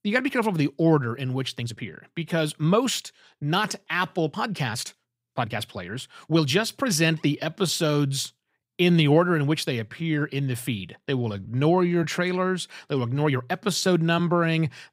you got to be careful of the order in which things appear because most not apple podcast podcast players will just present the episodes in the order in which they appear in the feed they will ignore your trailers they will ignore your episode numbering